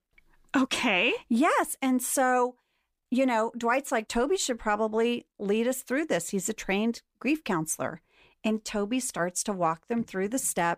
Okay. Yes. And so. You know, Dwight's like, Toby should probably lead us through this. He's a trained grief counselor. And Toby starts to walk them through the